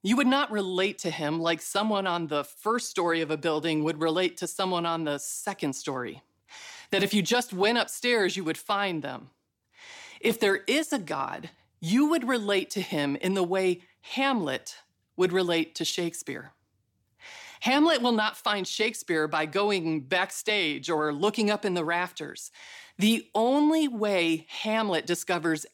you would not relate to him like someone on the first story of a building would relate to someone on the second story. That if you just went upstairs, you would find them. If there is a God, you would relate to him in the way Hamlet would relate to Shakespeare. Hamlet will not find Shakespeare by going backstage or looking up in the rafters. The only way Hamlet discovers